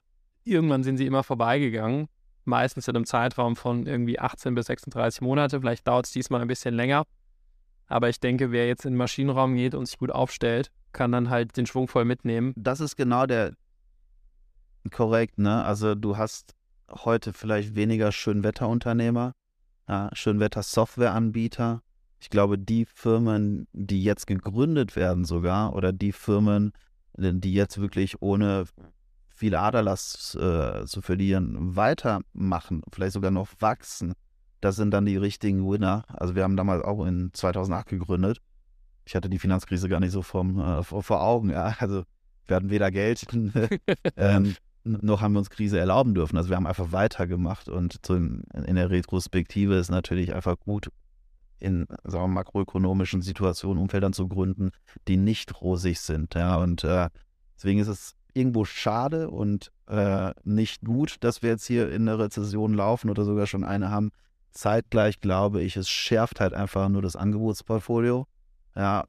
irgendwann sind sie immer vorbeigegangen. Meistens ja in einem Zeitraum von irgendwie 18 bis 36 Monate. Vielleicht dauert es diesmal ein bisschen länger. Aber ich denke, wer jetzt in den Maschinenraum geht und sich gut aufstellt, kann dann halt den Schwung voll mitnehmen. Das ist genau der Korrekt. ne? Also du hast... Heute vielleicht weniger Schönwetterunternehmer, ja, Schönwetter-Softwareanbieter. Ich glaube, die Firmen, die jetzt gegründet werden sogar, oder die Firmen, die jetzt wirklich ohne viel Aderlass äh, zu verlieren, weitermachen, vielleicht sogar noch wachsen, das sind dann die richtigen Winner. Also wir haben damals auch in 2008 gegründet. Ich hatte die Finanzkrise gar nicht so vom, äh, vor, vor Augen. Ja. Also wir hatten weder Geld ähm, Noch haben wir uns Krise erlauben dürfen. Also wir haben einfach weitergemacht und in der Retrospektive ist natürlich einfach gut in wir, makroökonomischen Situationen, Umfeldern zu gründen, die nicht rosig sind. Ja und äh, deswegen ist es irgendwo schade und äh, nicht gut, dass wir jetzt hier in der Rezession laufen oder sogar schon eine haben. Zeitgleich glaube ich, es schärft halt einfach nur das Angebotsportfolio. Ja,